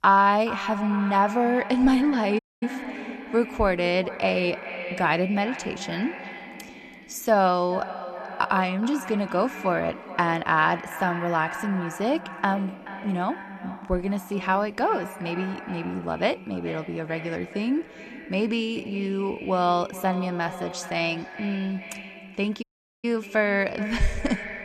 i have never in my life recorded a guided meditation so i'm just going to go for it and add some relaxing music and you know we're going to see how it goes maybe maybe you love it maybe it'll be a regular thing Maybe you will send me a message saying, mm, Thank you for